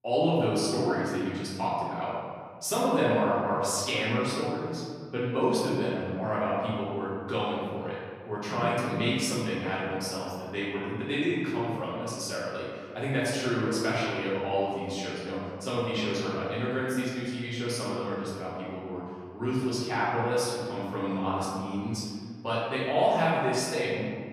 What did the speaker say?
all of those stories that you just talked about some of them are are scammer stories but most of them are about people who are going for it who are mm-hmm. trying to make something out of themselves that they were that they didn't come from necessarily i think that's true especially of all of these shows you know some of these shows are about immigrants these new tv shows some of them are just about people who are ruthless capitalists who come from modest means but they all have this thing